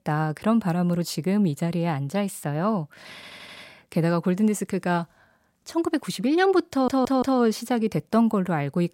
그런 바람으로 지금 이 자리에 앉아 있어요. 게다가 골든디스크가 1991년부터 시작이 됐던 걸로 알고